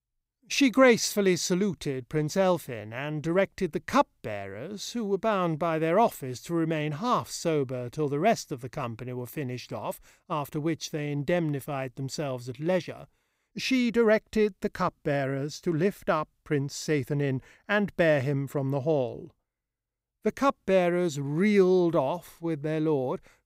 she gracefully saluted prince elphin, and directed the cup bearers, who were bound by their office to remain half sober till the rest of the company were finished off, after which they indemnified themselves at leisure. She directed the cupbearers to lift up Prince Sathanin and bear him from the hall. The cup-bearers reeled off with their lord,